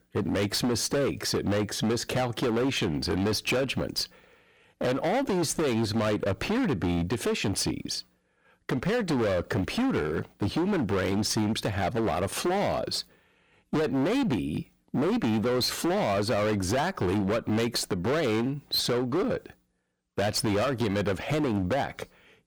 It makes mistakes. It makes miscalculations and misjudgments. And all these things might appear to be deficiencies. Compared to a computer, the human brain seems to have a lot of flaws. Yet maybe, maybe those flaws are exactly what makes the brain so good. That's the argument of Henning Beck.